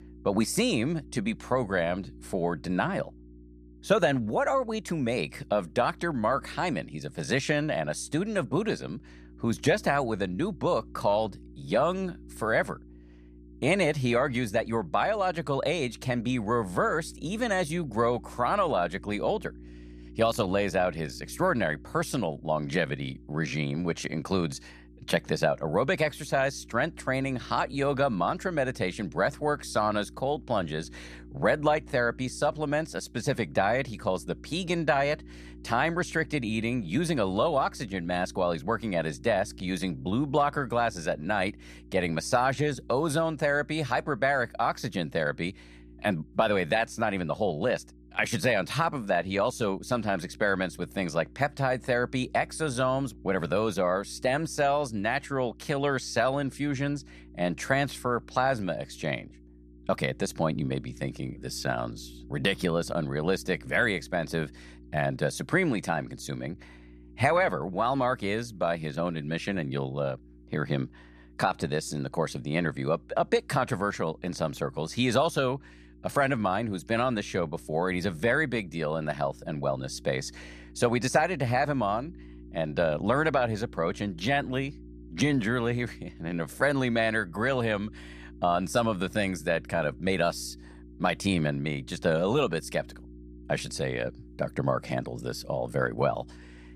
But we seem to be programmed for denial. So then, what are we to make of Dr. Mark Hyman? He's a physician and a student of Buddhism who's just out with a new book called Young Forever. In it, he argues that your biological age can be reversed even as you grow chronologically older. He also lays out his extraordinary personal longevity regime, which includes. Check this out aerobic exercise, strength training, hot yoga, mantra meditation, breath work, saunas, cold plunges, red light therapy, supplements, a specific diet he calls the Pegan diet, time restricted eating, using a low oxygen mask while he's working at his desk, using blue blocker glasses at night, getting massages, ozone therapy, hyperbaric oxygen therapy. And by the way, that's not even the whole list. I should say, on top of that, he also sometimes experiments with things like peptide therapy, exosomes, whatever those are, stem cells, natural killer cell infusions, and transfer plasma exchange. Okay, at this point, you may be thinking this sounds ridiculous, unrealistic, very expensive, and uh, supremely time consuming. However, while Mark is, by his own admission, and you'll uh, hear him cop to this in the course of the interview, a, a bit controversial in some circles, he is also a friend of mine who's been on the show before, and he's a very big deal in the health and wellness space. So we decided to have him on and uh, learn about his approach and gently, gingerly, and in a friendly manner, grill him on some of the things that kind of made us, my team and me, just a, a little bit skeptical. I should say uh, Dr. Mark handles this all very well.